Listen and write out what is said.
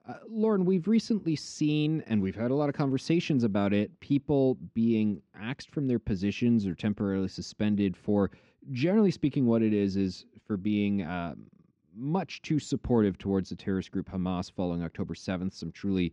Uh, Lauren, we've recently seen, and we've had a lot of conversations about it, people being axed from their positions or temporarily suspended for, generally speaking, what it is, is for being uh, much too supportive towards the terrorist group Hamas following October 7th, some truly